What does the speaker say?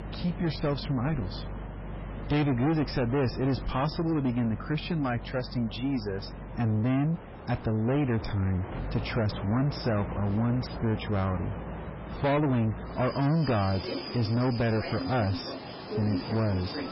keep yourselves from idols. David Guzik said this: "It is possible to begin the Christian life trusting Jesus, and then at the later time to trust oneself or one spirituality. Following our own gods is no better for us than it was